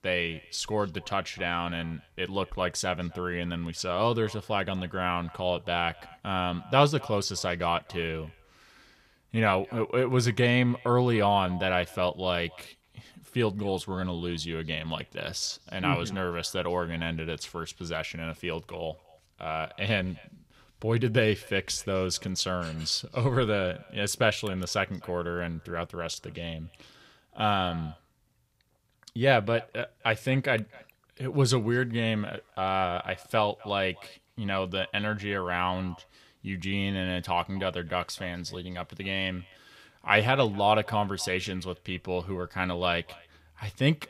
they scored the touchdown and it looked like 7-3 and then we saw oh there's a flag on the ground call it back um, that was the closest i got to you know it, it was a game early on that i felt like Field goals were going to lose you a game like this, and mm-hmm. I was nervous that Oregon ended its first possession in a field goal. Uh, and boy, did they fix those concerns over the, especially in the second quarter and throughout the rest of the game. Um, yeah, but I think I, it was a weird game. Uh, I felt like you know the energy around Eugene, and talking to other Ducks fans leading up to the game. I had a lot of conversations with people who were kind of like, I think